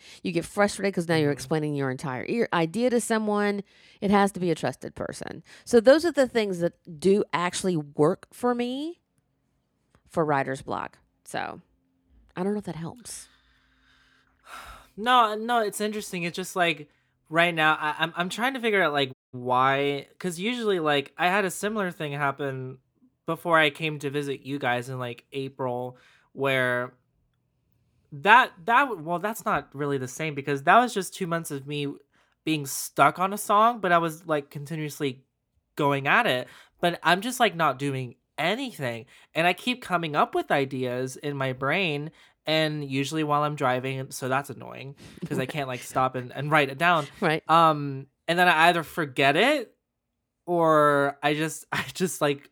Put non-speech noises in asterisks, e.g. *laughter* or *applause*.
You get frustrated because now you're explaining your entire idea to someone. It has to be a trusted person. So those are the things that do actually work for me for writer's block. So I don't know if that helps no, no, it's interesting. It's just like right now, I, i'm I'm trying to figure out like why because usually, like I had a similar thing happen before i came to visit you guys in like april where that that well that's not really the same because that was just two months of me being stuck on a song but i was like continuously going at it but i'm just like not doing anything and i keep coming up with ideas in my brain and usually while i'm driving so that's annoying because *laughs* i can't like stop and, and write it down right um and then i either forget it or i just i just like